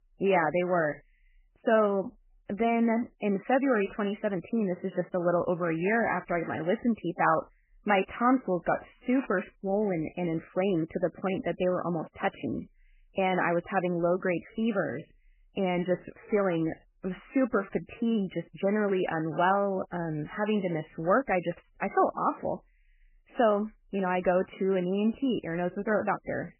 Yeah, they were. So then in February 2017, this is just a little over a year after I got my wisdom teeth out, my tonsils got super swollen and inflamed to the point that they were almost touching. And I was having low grade fevers and just feeling super fatigued, just generally unwell, um, having to miss work, I just I felt awful. So you know, I go to an ENT, ear, nose, and throat doctor,